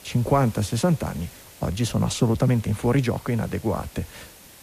50-60 anni oggi sono assolutamente in fuorigioco e inadeguate